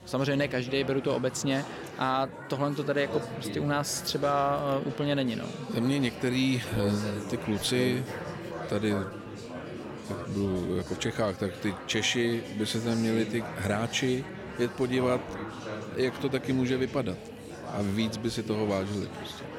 Samozřejmě ne každý, beru to obecně a tohle to tady jako prostě u nás třeba úplně není. No. Ze ty kluci tady tak budu jako v Čechách, tak ty Češi by se tam měli ty hráči jet podívat, jak to taky může vypadat. A víc by si toho vážili prostě.